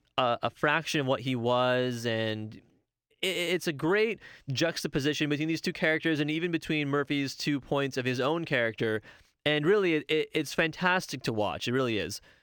a, a fraction of what he was. And it, it's a great juxtaposition between these two characters and even between Murphy's two points of his own character. And really, it, it, it's fantastic to watch. It really is.